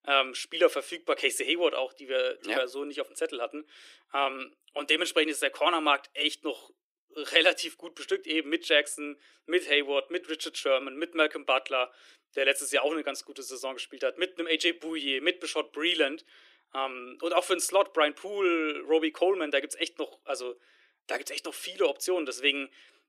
Spieler verfügbar, Casey Hayward auch, die wir, die ja. wir so nicht auf dem Zettel hatten. Ähm, und dementsprechend ist der Cornermarkt echt noch relativ gut bestückt, eben mit Jackson, mit Hayward, mit Richard Sherman, mit Malcolm Butler. Der letztes Jahr auch eine ganz gute Saison gespielt hat, mit einem AJ Bouye mit beshot Breland. Ähm, und auch für einen Slot, Brian Poole, Robbie Coleman, da gibt es echt noch, also da gibt echt noch viele Optionen. Deswegen